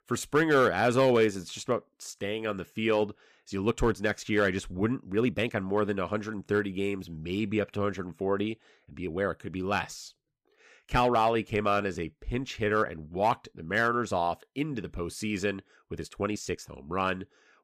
For Springer, as always, it's just about staying on the field. As you look towards next year, I just wouldn't really bank on more than 130 games, maybe up to 140, and be aware it could be less. Cal Raleigh came on as a pinch hitter and walked the Mariners off into the postseason with his 26th home run.